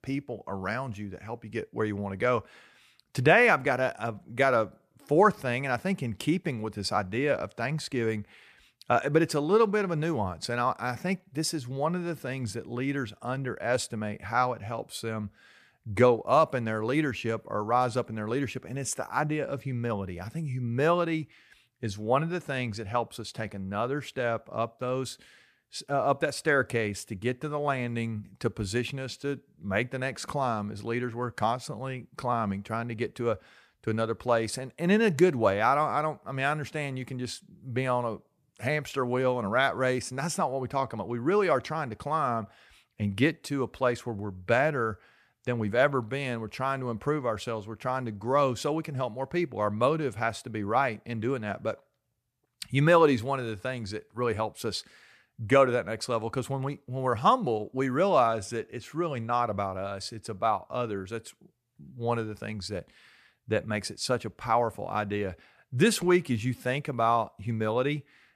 people around you that help you get where you want to go. Today, i have got have got a I've got a fourth thing, and I think in keeping with this idea of Thanksgiving, uh, but it's a little bit of a nuance, and I, I think this is one of the things that leaders underestimate how it helps them go up in their leadership or rise up in their leadership, and it's the idea of humility. I think humility. Is one of the things that helps us take another step up those, uh, up that staircase to get to the landing to position us to make the next climb. As leaders, we're constantly climbing, trying to get to a to another place, and and in a good way. I don't, I don't. I mean, I understand you can just be on a hamster wheel and a rat race, and that's not what we're talking about. We really are trying to climb and get to a place where we're better. Than we've ever been. We're trying to improve ourselves. We're trying to grow so we can help more people. Our motive has to be right in doing that. But humility is one of the things that really helps us go to that next level. Because when we when we're humble, we realize that it's really not about us. It's about others. That's one of the things that that makes it such a powerful idea. This week, as you think about humility,